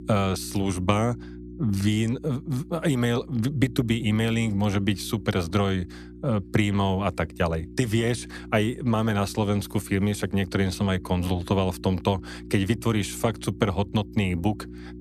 služba, E-mail, B2B e-mailing môže byť super zdroj e, príjmov a tak ďalej. Ty vieš, aj máme na Slovensku firmy, však niektorým som aj konzultoval v tomto, keď vytvoríš fakt super hodnotný e-book,